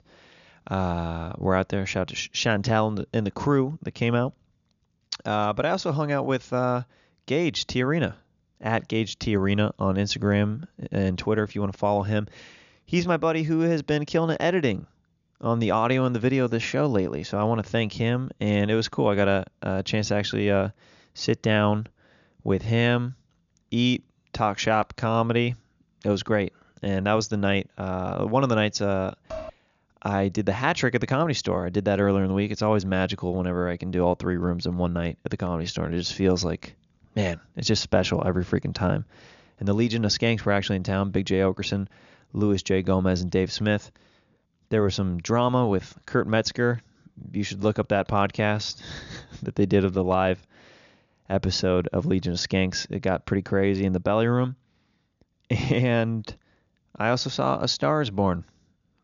uh, were out there, shout out to Chantal and the, and the crew that came out. Uh, but I also hung out with uh, Gage Tiarina at Gage Tiarina on Instagram and Twitter. If you want to follow him, he's my buddy who has been killing it editing on the audio and the video of this show lately. So I want to thank him. And it was cool. I got a, a chance to actually uh, sit down. With him, eat, talk shop, comedy. It was great. And that was the night, uh, one of the nights uh, I did the hat trick at the comedy store. I did that earlier in the week. It's always magical whenever I can do all three rooms in one night at the comedy store. And it just feels like, man, it's just special every freaking time. And the Legion of Skanks were actually in town Big J. Okerson, Louis J. Gomez, and Dave Smith. There was some drama with Kurt Metzger. You should look up that podcast that they did of the live. Episode of Legion of Skanks. It got pretty crazy in the belly room, and I also saw A Star Is Born